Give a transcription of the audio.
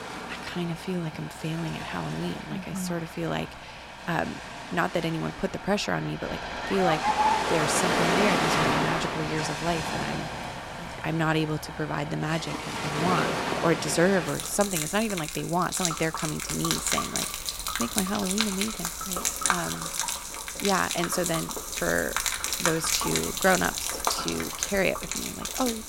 I kind of feel like I'm failing at Halloween, like Mm -hmm. I sort of feel like, um, not that anyone put the pressure on me, but like I feel like there's something there, these are their magical years of life, and I'm. Right. i'm not able to provide the magic that they want or deserve or something it's not even like they want it's not like they're coming to me saying like make my halloween amazing right um yeah and so then for those two grown ups to carry it with me. Like, oh,